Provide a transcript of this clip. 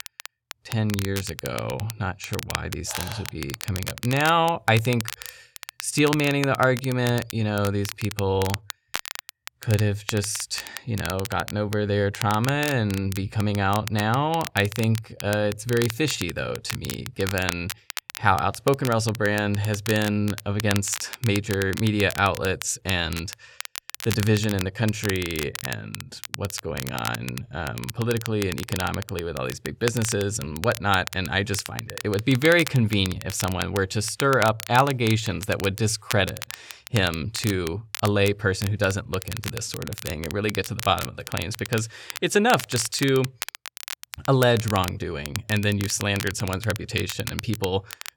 10 years ago. Not sure why these things would be coming up now. I think steel manning the argument, you know, these people could have just, you know, gotten over their trauma and be coming out now. I think uh, it's very fishy, though, to me, given. How outspoken Russell Brand has been of against major media outlets and the division in the country and what's going on um, politically and economically with all these big businesses and whatnot. And I just find it it would be very convenient if someone were to stir up allegations that would discredit him to a lay person who doesn't look into this sort of thing and really get to the bottom of the claims because it's enough just to allege wrongdoing, and then you've slandered someone's reputation and people